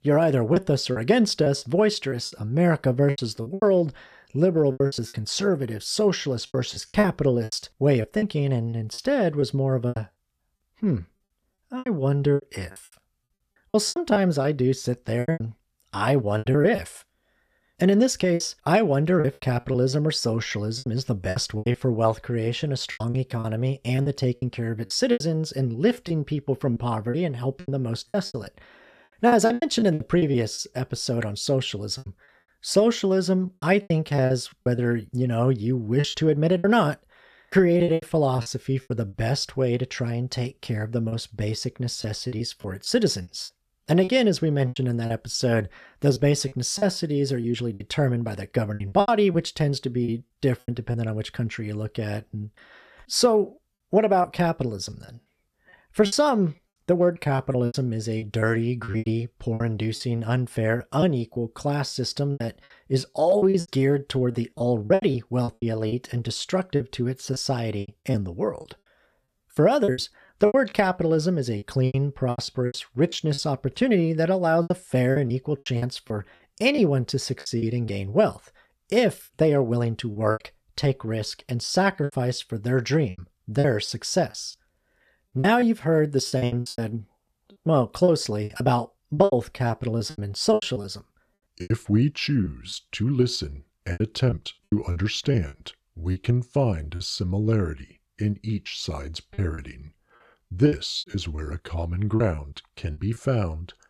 you're either with us or against us, boisterous, America versus the world, liberal versus conservative, socialist versus capitalist way of thinking, and instead was more of a, hmm, I wonder if? Well, sometimes I do sit there and i wonder if and in this case i wonder if capitalism or socialism is the best way for wealth creation a strong economy and the taking care of its citizens and lifting people from poverty and helping the most desolate now as i mentioned in the previous episode on socialism socialism i think has whether you know you wish to admit it or not created a philosophy for the best way to try and take care of the most basic necessities for its citizens and again as we mentioned in that episode those basic necessities are usually determined by the governing body which tends to be different depending on which country you look at and so what about capitalism then for some the word capitalism is a dirty greedy poor inducing unfair unequal class system that is always geared toward the already wealthy elite and destructive to its society and the world for others the word capitalism is a clean, prosperous, richness opportunity that allows a fair and equal chance for anyone to succeed and gain wealth, if they are willing to work, take risk, and sacrifice for their dream, their success. Now you've heard the same said, well, closely, about both capitalism and socialism. If we choose to listen and attempt to understand, we can find a similarity in each side's parroting this is where a common ground can be found